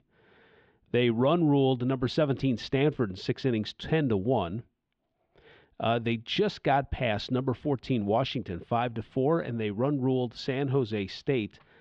they run ruled number seventeen Stanford in six innings ten to one, uh, they just got past number fourteen Washington five to four, and they run ruled San Jose State.